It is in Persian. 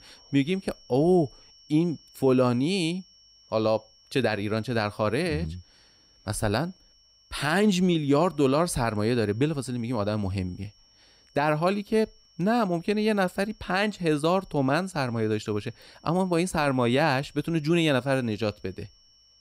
میگیم که او این فلانی حالا چه در ایران چه در خارج مثلا پنج میلیارد دلار سرمایه داره فاصله میگیم آدم مهمیه در حالی که نه ممکنه یه نفری پنج هزار تومن سرمایه داشته باشه اما با این سرمایهش بتونه جون یه نفر رو نجات بده